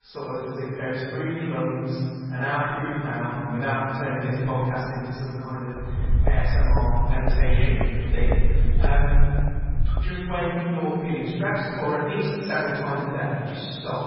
sort of as it goes through your lungs. And out through the mouth, and without turning this podcast into some kind of ASMR meditation thing. Um, just when you're feeling stressed, or at least several times a day, just